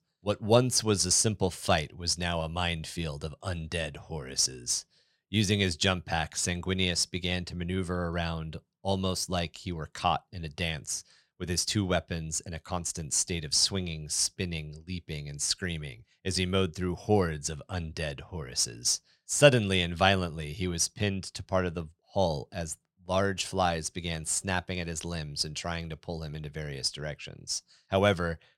What once was a simple fight was now a minefield of undead Horuses. Using his jump pack, Sanguinius began to maneuver around almost like he were caught in a dance, with his two weapons in a constant state of swinging, spinning, leaping, and screaming as he mowed through hordes of undead Horuses. Suddenly and violently, he was pinned to part of the hull as large flies began snapping at his limbs and trying to pull him into various directions. However,